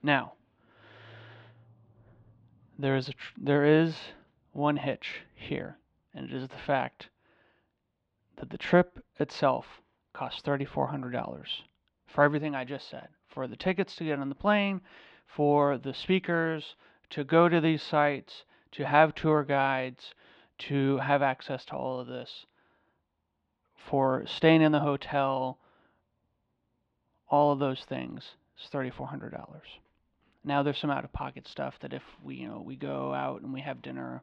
Now, there is, a tr- there is one hitch here, and it is the fact that the trip itself costs $3,400 for everything I just said. For the tickets to get on the plane, for the speakers to go to these sites, to have tour guides, to have access to all of this, for staying in the hotel, all of those things is $3,400. Now there's some out of pocket stuff that if we you know we go out and we have dinner,